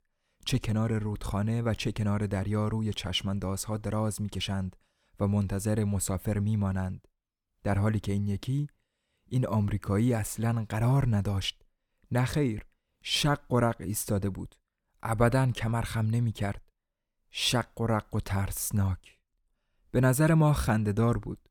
چه کنار رودخانه و چه کنار دریا روی چشمندازها دراز می کشند و منتظر مسافر می مانند. در حالی که این یکی این آمریکایی اصلا قرار نداشت نخیر شق و رق ایستاده بود ابدا کمرخم نمی کرد شق و رق و ترسناک به نظر ما خنددار بود